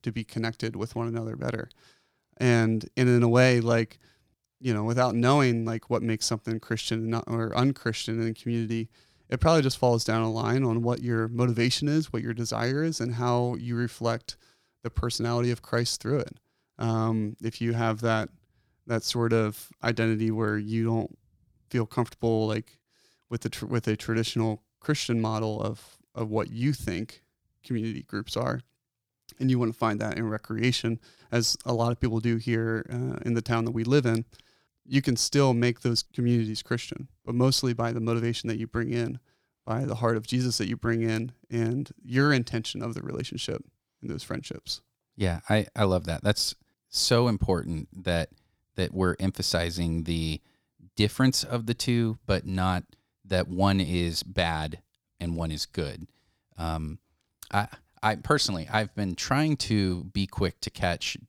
to be connected with one another better And, and in a way like you know without knowing like what makes something Christian not, or unchristian in the community, it probably just falls down a line on what your motivation is, what your desire is and how you reflect, the personality of Christ through it. Um, if you have that that sort of identity where you don't feel comfortable like with the tr- with a traditional Christian model of, of what you think community groups are, and you want to find that in recreation, as a lot of people do here uh, in the town that we live in, you can still make those communities Christian, but mostly by the motivation that you bring in, by the heart of Jesus that you bring in, and your intention of the relationship. In those friendships yeah I, I love that that's so important that that we're emphasizing the difference of the two but not that one is bad and one is good um, i i personally i've been trying to be quick to catch